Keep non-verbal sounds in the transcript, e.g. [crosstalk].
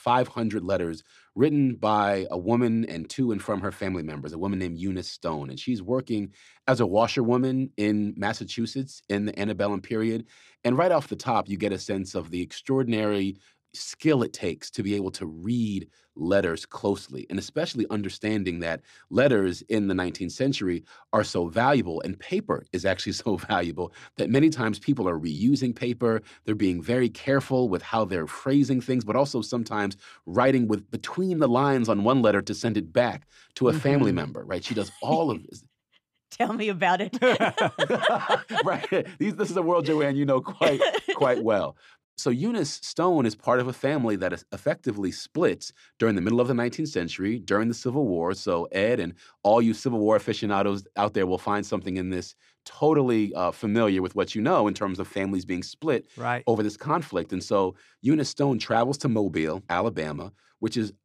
500 letters written by a woman and to and from her family members a woman named eunice stone and she's working as a washerwoman in massachusetts in the antebellum period and right off the top you get a sense of the extraordinary skill it takes to be able to read letters closely and especially understanding that letters in the 19th century are so valuable and paper is actually so valuable that many times people are reusing paper they're being very careful with how they're phrasing things but also sometimes writing with between the lines on one letter to send it back to a mm-hmm. family member right she does all of this [laughs] tell me about it [laughs] [laughs] right this, this is a world joanne you know quite quite well so, Eunice Stone is part of a family that is effectively splits during the middle of the 19th century, during the Civil War. So, Ed and all you Civil War aficionados out there will find something in this totally uh, familiar with what you know in terms of families being split right. over this conflict. And so, Eunice Stone travels to Mobile, Alabama, which is